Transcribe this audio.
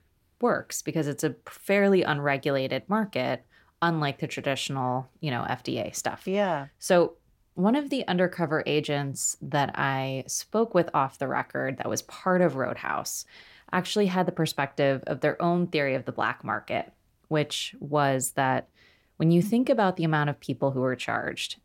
works because it's a fairly unregulated market unlike the traditional, you know, FDA stuff. Yeah. So, one of the undercover agents that I spoke with off the record that was part of Roadhouse actually had the perspective of their own theory of the black market, which was that when you think about the amount of people who were charged